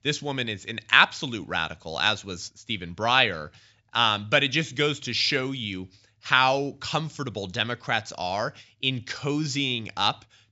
this woman is an absolute radical, as was Stephen Breyer. Um, but it just goes to show you how comfortable Democrats are in cozying up